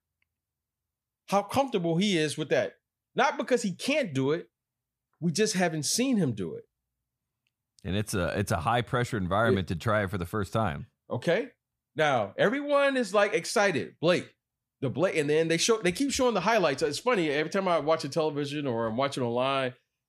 how comfortable he is with that. Not because he can't do it, we just haven't seen him do it. And it's a it's a high pressure environment yeah. to try it for the first time. Okay, now everyone is like excited. Blake, the Blake, and then they show they keep showing the highlights. It's funny every time I watch the television or I'm watching online,